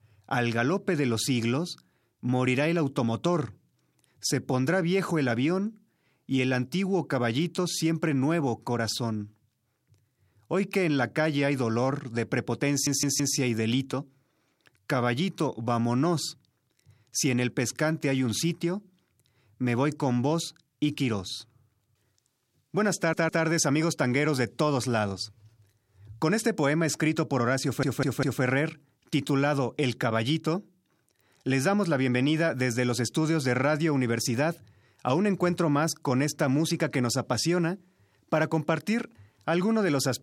Al galope de los siglos morirá el automotor, se pondrá viejo el avión y el antiguo caballito siempre nuevo corazón. Hoy que en la calle hay dolor de prepotencia y delito, caballito, vámonos. Si en el pescante hay un sitio, me voy con vos y quirós. Buenas tardes amigos tangueros de todos lados. Con este poema escrito por Horacio Ferrer, titulado El Caballito, les damos la bienvenida desde los estudios de Radio Universidad a un encuentro más con esta música que nos apasiona para compartir... Alguno de los